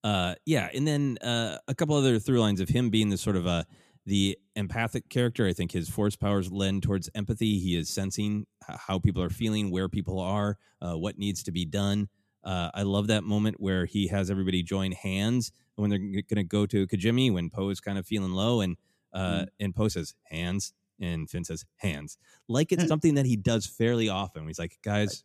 yeah and then uh, a couple other through lines of him being the sort of uh, the empathic character i think his force powers lend towards empathy he is sensing how people are feeling where people are uh, what needs to be done uh, I love that moment where he has everybody join hands when they're g- going to go to Kajimi when Poe is kind of feeling low. And, uh, mm. and Poe says, hands. And Finn says, hands. Like it's hey. something that he does fairly often. He's like, guys,